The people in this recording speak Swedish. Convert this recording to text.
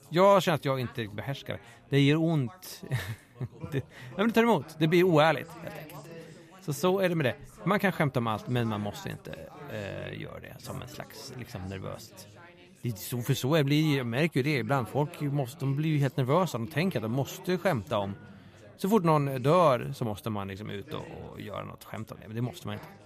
Jag känner att jag inte riktigt behärskar det. Det gör ont. det jag emot. Det blir oärligt helt enkelt. Så så är det med det. Man kan skämta om allt, men man måste inte eh, göra det som en slags liksom, nervöst... Det är så, för så är det, Jag märker ju det ibland. Folk måste, de blir ju helt nervösa. De tänker att de måste skämta om... Så fort någon dör så måste man liksom ut och, och göra något skämt om det. Men det måste man inte.